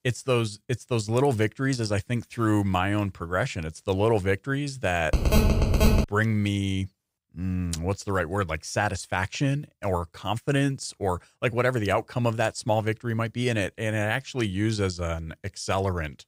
it's those it's those little victories as I think through my own progression. it's the little victories that bring me mm, what's the right word like satisfaction or confidence or like whatever the outcome of that small victory might be in it and it actually uses an accelerant